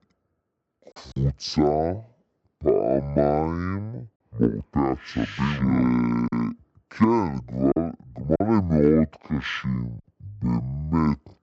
קבוצה פעמיים מורטי עשבים ש- yeah. כן גבר... גמרים מאוד קשים באמת